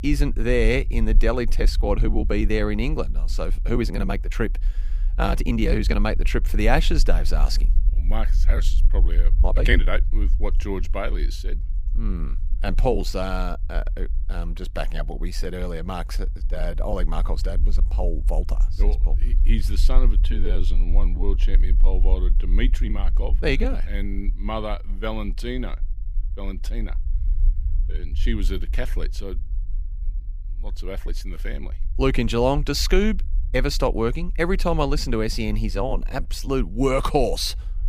isn't there in the Delhi Test Squad who will be there in England? So who isn't going to make the trip uh, to India? Who's going to make the trip for the Ashes, Dave's asking. Well, Marcus Harris is probably a, Might a be. candidate with what George Bailey has said. Hmm. And Paul's, uh, uh, um, just backing up what we said earlier, Mark's dad, Oleg Markov's dad was a pole vaulter. Well, Paul. He's the son of a 2001 world champion pole vaulter, Dmitry Markov. There you go. And mother Valentina, Valentina. And she was a athlete, so lots of athletes in the family. Luke and Geelong, does Scoob ever stop working? Every time I listen to SEN, he's on. Absolute workhorse